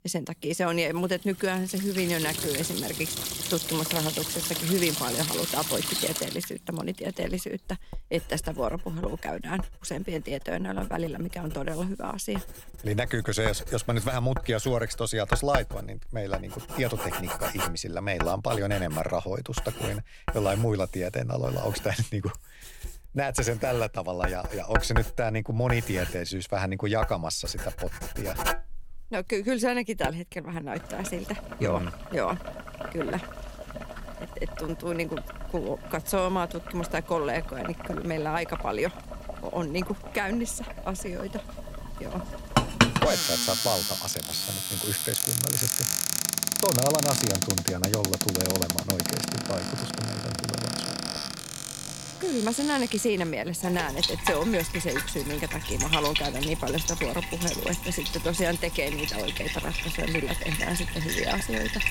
Ja sen takia se on, mutta nykyään se hyvin jo näkyy esimerkiksi tutkimusrahoituksessakin hyvin paljon halutaan poikkitieteellisyyttä, monitieteellisyyttä, että tästä vuoropuhelua käydään useimpien tietojen alan välillä, mikä on todella hyvä asia. Eli näkyykö se, jos mä nyt vähän mutkia suoriksi tosiaan tuossa laitoa, niin meillä niin tietotekniikka-ihmisillä meillä on paljon enemmän rahoitusta kuin jollain muilla tieteenaloilla. Onko tämä nyt, niin kuin, näetkö sen tällä tavalla ja, ja onko se nyt tämä niin monitieteisyys vähän niin jakamassa sitä pottia? No kyllä se ainakin tällä hetkellä vähän näyttää siltä. Joo. Mm. Joo, kyllä. Et, et tuntuu niin kuin, kun katsoo omaa tutkimusta ja kollegoja, niin kyllä meillä aika paljon on, on niin käynnissä asioita. Joo. Koet sä, että sä oot valta-asemassa nyt niin yhteiskunnallisesti tuon alan asiantuntijana, jolla tulee olemaan oikeasti vaikutusta meidän tulevaisuuteen? Kyllä, mä sen ainakin siinä mielessä näen, että, että se on myöskin se yksi syy, minkä takia mä haluan käydä niin paljon sitä vuoropuhelua, että sitten tosiaan tekee niitä oikeita ratkaisuja, millä tehdään sitten hyviä asioita.